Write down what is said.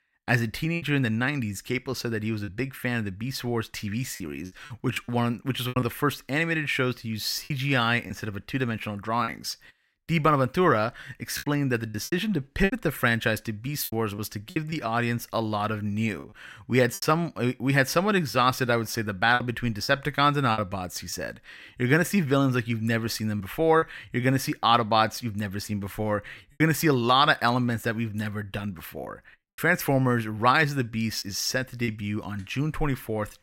as a teenager in the 90s capel said that he was a big fan of the beast wars tv series which, one, which was one of the first animated shows to use cgi instead of a two-dimensional drawings Di Bonaventura explained that the decision to pivot the franchise to Beast Wars was to give the audience a lot of new. We had some we had somewhat exhausted, I would say, the battle between Decepticons and Autobots, he said. You're gonna see villains like you've never seen them before. You're gonna see Autobots you've never seen before. You're gonna see a lot of elements that we've never done before transformers rise of the beast is set to debut on june 24th